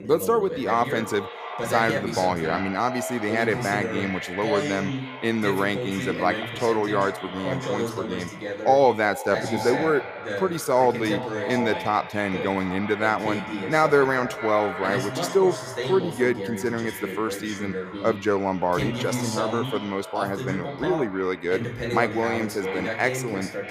let's start with the offensive side of the ball here. I mean, obviously, they had a bad game, which lowered them in the rankings of like total yards per game, points per game, all of that stuff, because they were pretty solidly in the top 10 going into that one. Now they're around 12, right? Which is still pretty good considering it's the first season of Joe Lombardi. Justin Herbert, for the most part, has been really, really good. Mike Williams has been excellent